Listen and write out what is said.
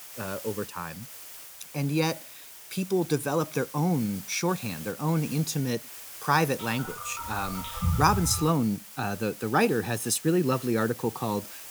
uh, over time and yet people develop their own shorthand their own intimate private language um, robin sloan uh, the, the writer has this really lovely article called